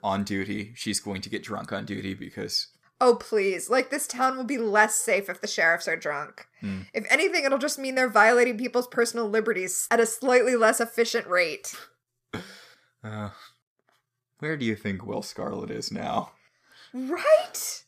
on duty, she's going to get drunk on duty because. Oh please! Like this town will be less safe if the sheriffs are drunk. Hmm. If anything, it'll just mean they're violating people's personal liberties at a slightly less efficient rate. Uh, where do you think Will Scarlet is now? Right.